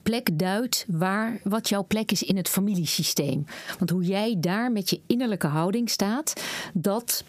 plek duidt waar, wat jouw plek is in het familiesysteem. Want hoe jij daar met je innerlijke houding staat, dat